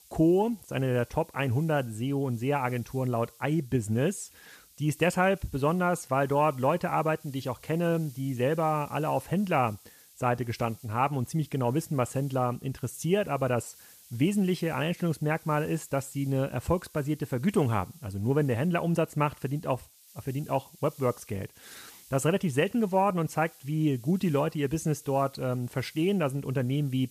Co. Das ist eine der Top 100 SEO- und SEA-Agenturen laut iBusiness. Die ist deshalb besonders, weil dort Leute arbeiten, die ich auch kenne, die selber alle auf Händlerseite gestanden haben und ziemlich genau wissen, was Händler interessiert. Aber das wesentliche Einstellungsmerkmal ist, dass sie eine erfolgsbasierte Vergütung haben. Also nur wenn der Händler Umsatz macht, verdient auch. Er verdient auch Webworks Geld. Das ist relativ selten geworden und zeigt, wie gut die Leute ihr Business dort ähm, verstehen. Da sind Unternehmen wie